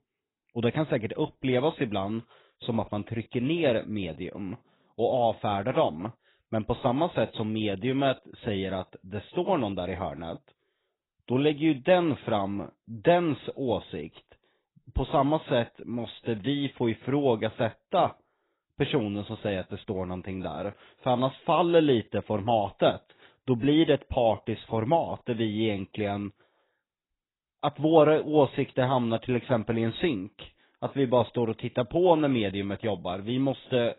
Och det kan säkert upplevas ibland som att man trycker ner medium och avfärdar dem. Men på samma sätt som mediumet säger att det står någon där i hörnet, då lägger ju den fram dens åsikt. På samma sätt måste vi få ifrågasätta personen som säger att det står någonting där. För annars faller lite formatet. Då blir det ett partiskt format där vi egentligen... Att våra åsikter hamnar till exempel i en synk att vi bara står och tittar på när mediumet jobbar vi måste